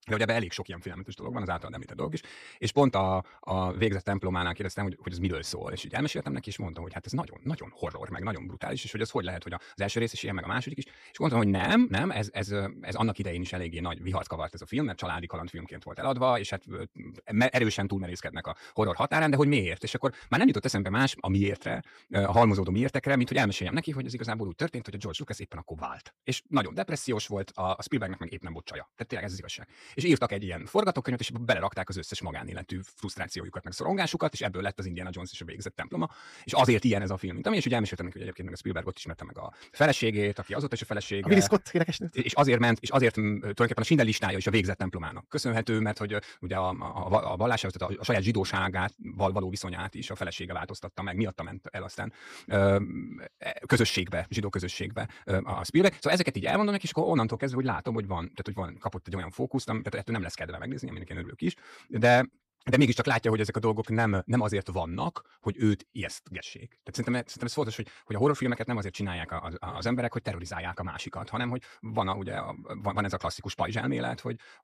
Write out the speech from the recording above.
de hogy ebbe elég sok ilyen filmetes dolog van, az általad említett dolog is, és pont a, a végzett templománál kérdeztem, hogy, hogy ez miről szól, és így elmeséltem neki, és mondta, hogy hát ez nagyon, nagyon horror, meg nagyon brutális, és hogy az hogy lehet, hogy az első rész is ilyen, meg a második is, és gondoltam, hogy nem, nem, ez, ez, ez annak idején is eléggé nagy vihart kavart ez a film, mert családi kalandfilmként volt eladva, és hát erősen túlmerészkednek a horror határán, de hogy miért? És akkor már nem jutott eszembe más a miértre, a halmozódó miértekre, mint hogy elmeséljem neki, hogy ez igazából úgy történt, hogy a George Lucas éppen akkor vált. És nagyon depressziós volt a, a Spielbergnek, meg éppen nem volt csaja. Tehát tényleg ez az igazság. És írtak egy ilyen forgatókönyvet, és belerakták az összes magánéletű frusztrációjukat, meg szorongásukat, és ebből lett az Indiana Jones és a Végzett Temploma. És azért ilyen ez a film, mint ami. És ugye elmeséltem neki, hogy egyébként meg a Spielbergot ismerte meg a feleségét, aki azóta is a feleség. A Willis Scott érekesnőt. És azért ment, és azért tulajdonképpen a Sindell listája is a Végzett Templomának köszönhető, mert hogy ugye a, a, a, a vallásához a, a saját zsidóságát, val, való viszonyát is a felesége változtatta meg, miatta ment el aztán ö, közösségbe, zsidó közösségbe ö, a Spielberg. Szóval ezeket így elmondom neki, és akkor onnantól kezdve, hogy látom, hogy van, tehát hogy van, kapott egy olyan fókuszt, tehát ettől nem lesz kedve megnézni, aminek én örülök is, de, de csak látja, hogy ezek a dolgok nem, nem azért vannak, hogy őt ijesztgessék. Tehát szerintem, szerintem ez fontos, hogy, hogy a horrorfilmeket nem azért csinálják a, a, az emberek, hogy terrorizálják a másikat, hanem hogy van, a, ugye, a, van, van ez a klasszikus pajzselmélet, hogy,